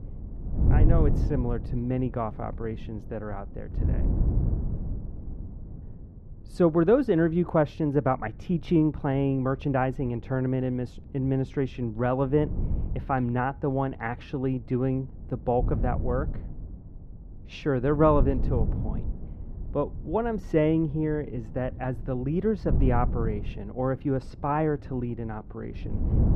I know it's similar to many golf operations that are out there today. So, were those interview questions about my teaching, playing, merchandising, and tournament administ- administration relevant if I'm not the one actually doing the bulk of that work? Sure, they're relevant to a point. But what I'm saying here is that as the leaders of the operation, or if you aspire to lead an operation,